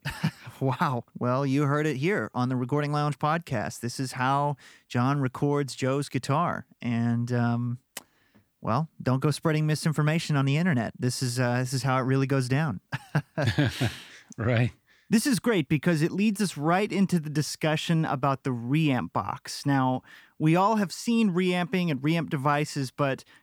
wow. Well, you heard it here on the Recording Lounge podcast. This is how John records Joe's guitar. And, um, well, don't go spreading misinformation on the internet. This is, uh, this is how it really goes down. right. This is great because it leads us right into the discussion about the reamp box. Now, we all have seen reamping and reamp devices, but